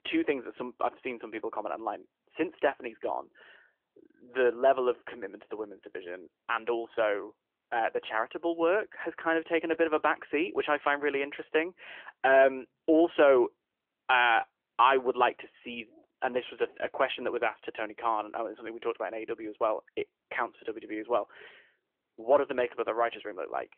two things that some I've seen some people comment online since Stephanie's gone, the level of commitment to the women's division and also uh, the charitable work has kind of taken a bit of a backseat, which I find really interesting. Um, also, uh, I would like to see, and this was a, th- a question that was asked to Tony Khan, and it was something we talked about in AW as well. It counts for WWE as well. What does the makeup of the writers' room look like?